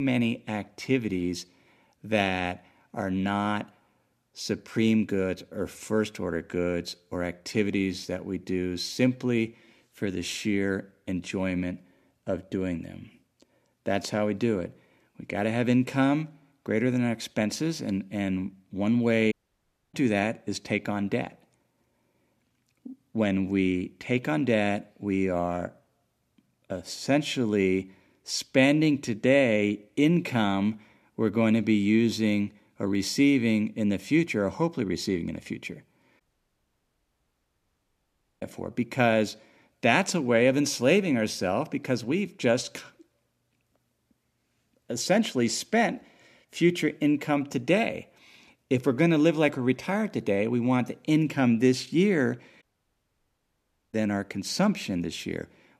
many activities that are not Supreme goods or first order goods or activities that we do simply for the sheer enjoyment of doing them. That's how we do it. We got to have income greater than our expenses, and, and one way do that is take on debt. When we take on debt, we are essentially spending today income we're going to be using. Or receiving in the future, or hopefully receiving in the future, that for, because that's a way of enslaving ourselves. Because we've just essentially spent future income today. If we're going to live like we're retired today, we want the income this year than our consumption this year.